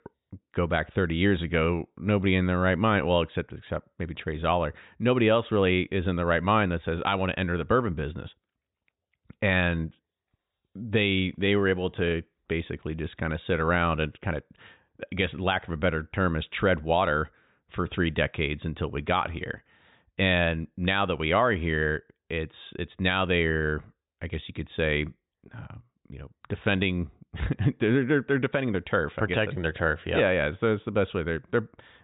go back 30 years ago, nobody in their right mind, well, except, except maybe Trey Zoller, nobody else really is in the right mind that says, I want to enter the bourbon business. And they, they were able to basically just kind of sit around and kind of, I guess lack of a better term is tread water for three decades until we got here, and now that we are here, it's it's now they are, I guess you could say, uh, you know, defending, they're, they're they're defending their turf, protecting their, their turf, yeah, yeah, yeah. So it's, it's the best way. They're they're